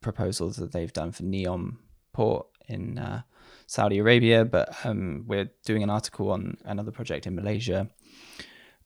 proposals that they've done for Neon Port in uh, Saudi Arabia. But um, we're doing an article on another project in Malaysia